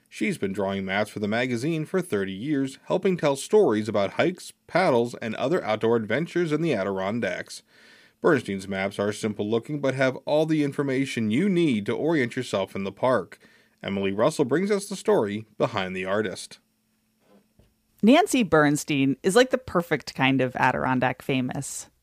She's been drawing maps for the magazine for 30 years, helping tell stories about hikes, paddles, and other outdoor adventures in the Adirondacks. Bernstein's maps are simple looking but have all the information you need to orient yourself in the park. Emily Russell brings us the story behind the artist. Nancy Bernstein is like the perfect kind of Adirondack famous.